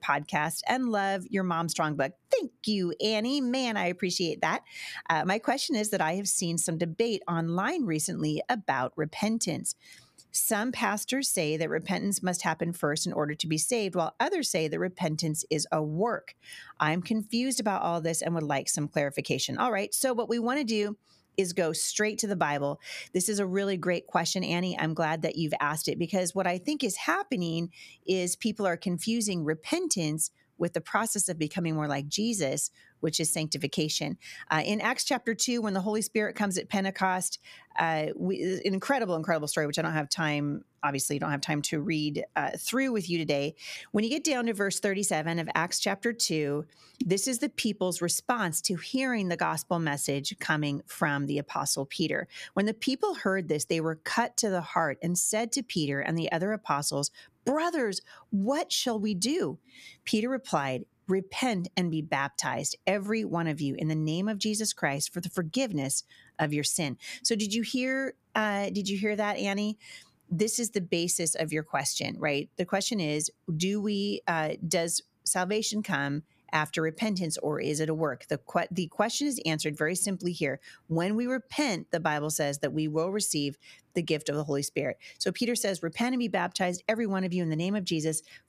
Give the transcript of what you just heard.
podcast and love your Mom Strong book. Thank you, Annie. Man, I appreciate that. Uh, my question is that I have seen some debate online recently about repentance. Some pastors say that repentance must happen first in order to be saved, while others say that repentance is a work. I'm confused about all this and would like some clarification. All right, so what we want to do. Is go straight to the Bible. This is a really great question, Annie. I'm glad that you've asked it because what I think is happening is people are confusing repentance with the process of becoming more like Jesus, which is sanctification. Uh, in Acts chapter two, when the Holy Spirit comes at Pentecost, uh, we, an incredible, incredible story. Which I don't have time, obviously, don't have time to read uh, through with you today. When you get down to verse 37 of Acts chapter two. This is the people's response to hearing the Gospel message coming from the Apostle Peter. When the people heard this, they were cut to the heart and said to Peter and the other apostles, "Brothers, what shall we do?" Peter replied, "Repent and be baptized, every one of you in the name of Jesus Christ, for the forgiveness of your sin." So did you hear uh, did you hear that, Annie? This is the basis of your question, right? The question is, do we uh, does salvation come? After repentance, or is it a work? The, que- the question is answered very simply here. When we repent, the Bible says that we will receive the gift of the Holy Spirit. So Peter says, Repent and be baptized, every one of you, in the name of Jesus,